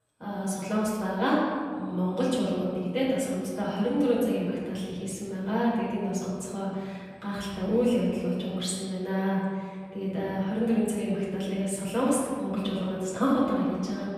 а Солонгост байгаа Монгол чуулганууд нэгдэад бас хамтдаа 24 цагийн мактаал хийсэн байгаа. Тэгэтийн бас онцгой гахалтай үйл явдал болж өнгөрсөн байна. Тэгэдэг 24 цагийн мактаалыг бас Солонгост Монгол чуулганууд анх удаа хийж байгаа.